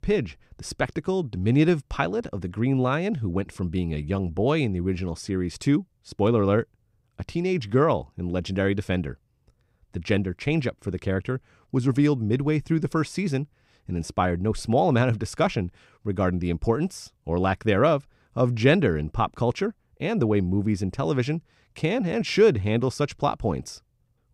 Pidge, the spectacled, diminutive pilot of the Green Lion who went from being a young boy in the original series to, spoiler alert, a teenage girl in Legendary Defender. The gender change-up for the character was revealed midway through the first season and inspired no small amount of discussion regarding the importance, or lack thereof, of gender in pop culture and the way movies and television. Can and should handle such plot points.